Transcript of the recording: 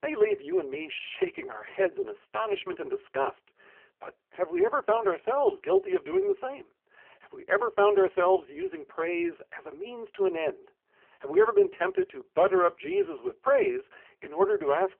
may leave you and me shaking our heads in astonishment and disgust. But have we ever found ourselves guilty of doing the same? Have we ever found ourselves using praise as a means to an end? Have we ever been tempted to butter up Jesus with praise in order to ask